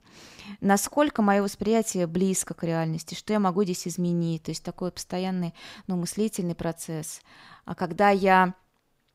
Насколько мое восприятие близко к реальности? Что я могу здесь изменить? То есть такой постоянный ну, мыслительный процесс. А когда я